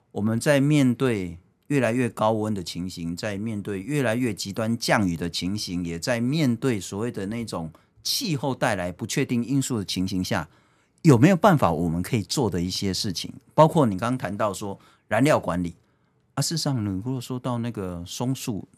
我们在面对。越来越高温的情形，在面对越来越极端降雨的情形，也在面对所谓的那种气候带来不确定因素的情形下，有没有办法我们可以做的一些事情？包括你刚刚谈到说燃料管理啊，事实上，你如果说到那个松树